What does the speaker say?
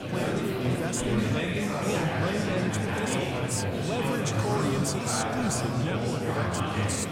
plans investing, lending and money management disciplines. Leverage Corient's exclusive network of experts